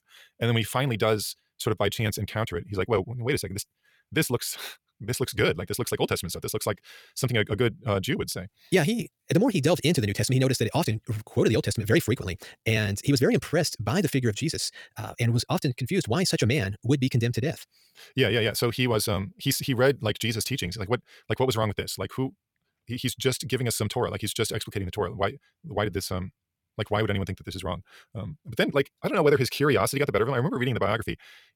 and then when he finally does sort of by chance encounter it, he's like, well, wait a second this this looks this looks good. Like this looks like Old Testament stuff. This looks like something a, a good uh, Jew would say." Yeah, he. The more he delved into the New Testament, he noticed that it often quoted the Old Testament very frequently and he was very impressed by the figure of jesus uh, and was often confused why such a man would be condemned to death yeah yeah yeah so he was um, he's he read like jesus teachings like what like what was wrong with this like who he, he's just giving us some torah like he's just explicating the torah why why did this um like why would anyone think that this is wrong um but then like I don't know whether his curiosity got the better of him. I remember reading in the biography,